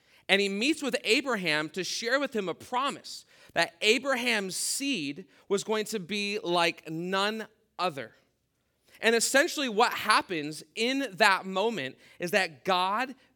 and he meets with Abraham to share with him a promise that Abraham's seed was going to be like none other and essentially what happens in that moment is that God